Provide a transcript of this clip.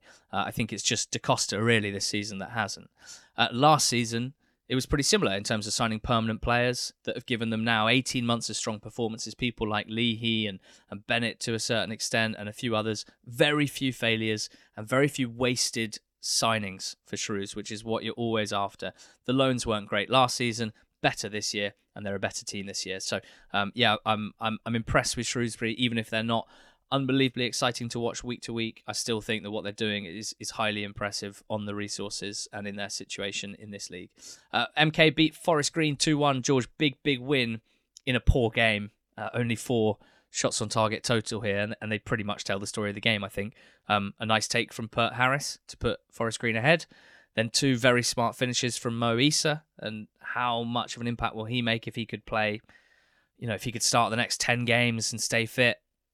Uh, I think it's just DaCosta really, this season that hasn't. Uh, last season it was pretty similar in terms of signing permanent players that have given them now 18 months of strong performances people like lee hee and, and bennett to a certain extent and a few others very few failures and very few wasted signings for shrews which is what you're always after the loans weren't great last season better this year and they're a better team this year so um, yeah i'm i'm i'm impressed with shrewsbury even if they're not Unbelievably exciting to watch week to week. I still think that what they're doing is, is highly impressive on the resources and in their situation in this league. Uh, MK beat Forest Green 2-1. George big big win in a poor game. Uh, only four shots on target total here, and, and they pretty much tell the story of the game. I think um, a nice take from Pert Harris to put Forest Green ahead. Then two very smart finishes from Moisa. And how much of an impact will he make if he could play? You know, if he could start the next ten games and stay fit.